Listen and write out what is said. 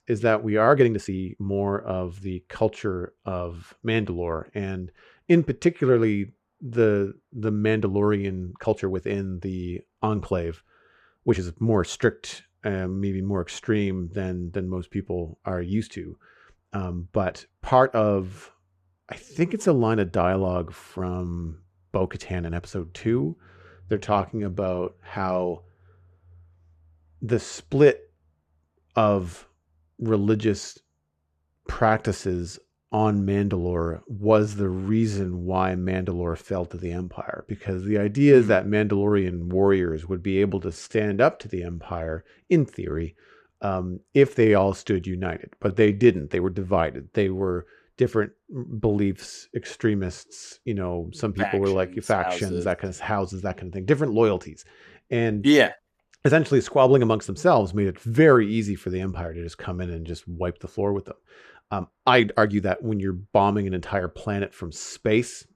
is that we are getting to see more of the culture of Mandalore, and in particularly the the Mandalorian culture within the Enclave, which is more strict and maybe more extreme than, than most people are used to. Um, but part of, I think it's a line of dialogue from Bo-Katan in Episode Two. They're talking about how the split. Of religious practices on Mandalore was the reason why Mandalore fell to the Empire, because the idea is that Mandalorian warriors would be able to stand up to the Empire in theory um if they all stood united, but they didn't they were divided, they were different beliefs, extremists, you know some people factions, were like factions, houses, that kind of houses, that kind of thing, different loyalties, and yeah. Essentially, squabbling amongst themselves made it very easy for the Empire to just come in and just wipe the floor with them. Um, I'd argue that when you're bombing an entire planet from space,